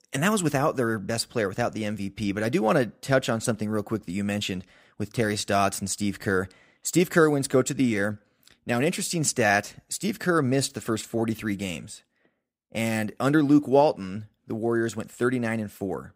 and that was without their best player without the mvp but i do want to touch on something real quick that you mentioned with terry stotts and steve kerr steve kerr wins coach of the year now an interesting stat steve kerr missed the first 43 games and under luke walton the warriors went 39 and 4